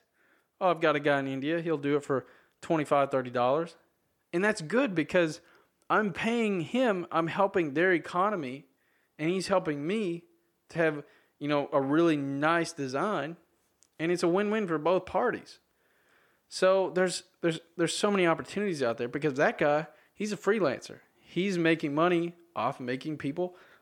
Oh, I've got a guy in India. He'll do it for $25, $30. And that's good because I'm paying him. I'm helping their economy. And he's helping me to have, you know, a really nice design. And it's a win-win for both parties. So there's there's there's so many opportunities out there because that guy he's a freelancer. He's making money off making people